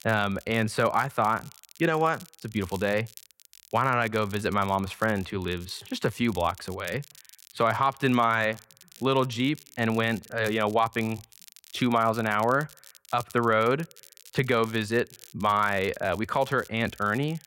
Um, and so I thought, you know what? it's a beautiful day. Why not I go visit my mom's friend who lives just a few blocks away? So I hopped in my little jeep and went uh, you know whopping two miles an hour up the road to go visit my uh, we called her aunt Ernie,